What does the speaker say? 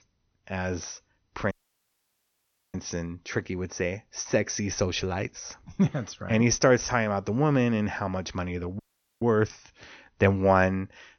as Prince and Tricky would say, sexy socialites. that's right. And he starts talking about the woman and how much money they're worth. Then one